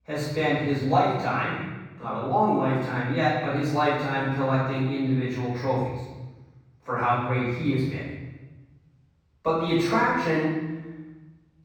has spent his lifetime, not a long lifetime yet, but his lifetime collecting individual trophies for how great he has been. But the attraction